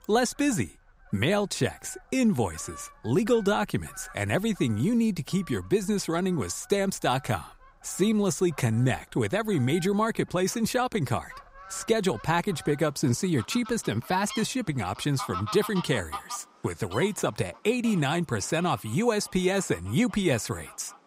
less busy. Mail checks, invoices, legal documents, and everything you need to keep your business running with Stamps.com. Seamlessly connect with every major marketplace and shopping cart. Schedule package pickups and see your cheapest and fastest shipping options from different carriers with rates up to 89% off USPS and UPS rates